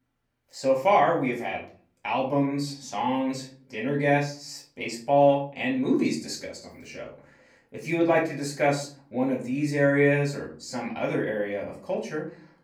So far, we have had albums, songs, Dinner guests, baseball, and movies discussed on the show. If you would like to discuss one of these areas or some other area of culture,